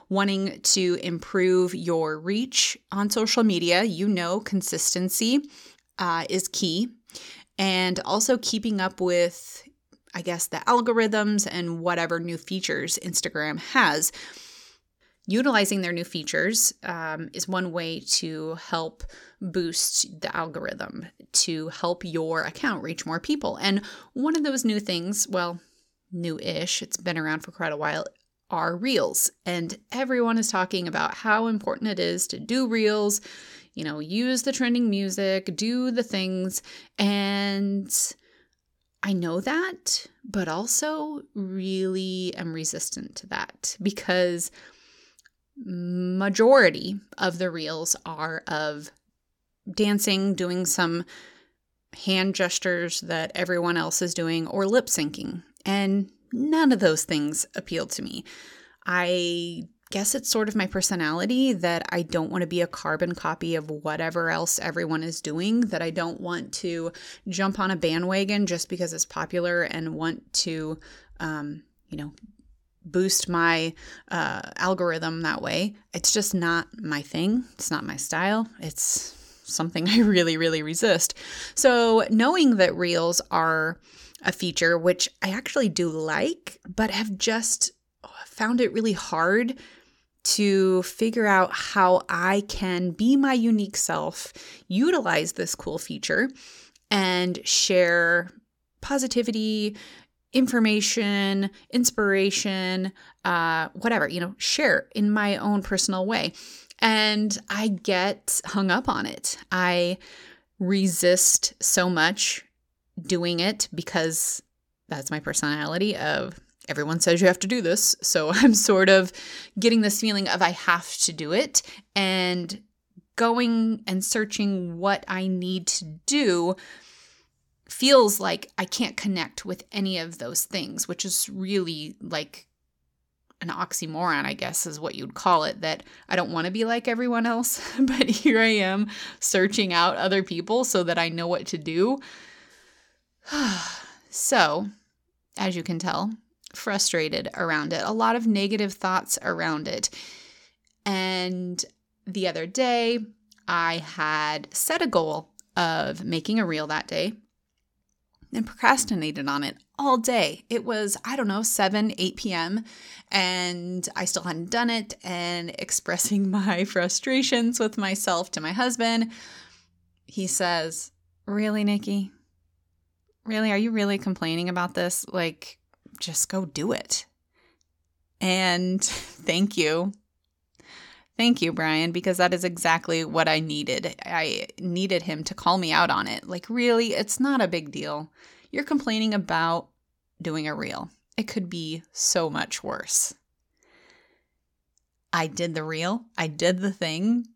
wanting to improve your reach on social media, you know, consistency. Uh, is key and also keeping up with, I guess, the algorithms and whatever new features Instagram has. Utilizing their new features um, is one way to help boost the algorithm to help your account reach more people. And one of those new things, well, new ish, it's been around for quite a while, are reels. And everyone is talking about how important it is to do reels you know use the trending music do the things and i know that but also really am resistant to that because majority of the reels are of dancing doing some hand gestures that everyone else is doing or lip syncing and none of those things appeal to me i Guess it's sort of my personality that I don't want to be a carbon copy of whatever else everyone is doing, that I don't want to jump on a bandwagon just because it's popular and want to, um, you know, boost my uh, algorithm that way. It's just not my thing. It's not my style. It's something I really, really resist. So, knowing that reels are a feature, which I actually do like, but have just found it really hard to figure out how I can be my unique self, utilize this cool feature and share positivity, information, inspiration, uh whatever, you know, share in my own personal way. And I get hung up on it. I resist so much doing it because that's my personality of Everyone says you have to do this. So I'm sort of getting this feeling of I have to do it. And going and searching what I need to do feels like I can't connect with any of those things, which is really like an oxymoron, I guess is what you'd call it, that I don't want to be like everyone else. But here I am searching out other people so that I know what to do. So as you can tell, Frustrated around it, a lot of negative thoughts around it. And the other day, I had set a goal of making a reel that day and procrastinated on it all day. It was, I don't know, 7, 8 p.m., and I still hadn't done it. And expressing my frustrations with myself to my husband, he says, Really, Nikki? Really? Are you really complaining about this? Like, just go do it. And thank you. Thank you, Brian, because that is exactly what I needed. I needed him to call me out on it. Like, really, it's not a big deal. You're complaining about doing a reel, it could be so much worse. I did the reel, I did the thing,